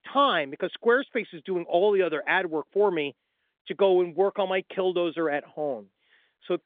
time because Squarespace is doing all the other ad work for me to go and work on my killdozer at home. So